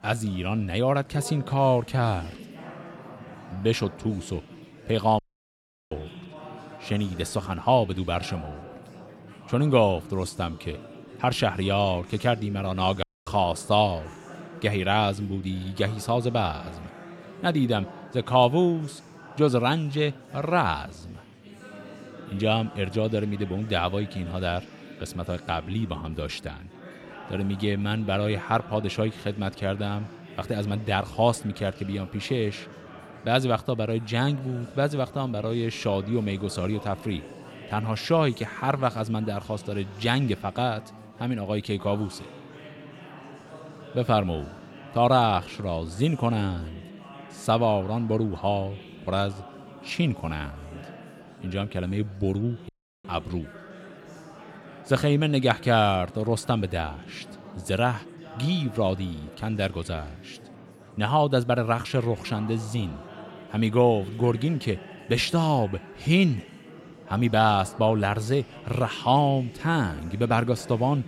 از ایران نیارد کسی این کار کرد بشد توس و پیغام برد شنید سخنها به دو برش مرد چون این گفت رستم که هر شهریار که کردی مرا ناگهان خواستار گهی رزم بودی گهی ساز بزم ندیدم ز کاووس جز رنج رزم اینجا هم ارجاع داره میده به اون دعوایی که اینها در قسمت قبلی با هم داشتن داره میگه من برای هر پادشاهی که خدمت کردم وقتی از من درخواست میکرد که بیام پیشش بعضی وقتا برای جنگ بود بعضی وقتا هم برای شادی و میگساری و تفریح تنها شاهی که هر وقت از من درخواست داره جنگ فقط همین آقای کیکاووسه بفرمود تا رخش را زین کنند سواران بروها پر از چین کنند اینجا هم کلمه برو یعنی ابرو ز نگه کرد رستم به دشت زره گیو را دید کندر درگذشت نهاد از بر رخش رخشنده زین همی گفت گرگین که بشتاب هین همی بست با لرزه رحام تنگ به برگستوان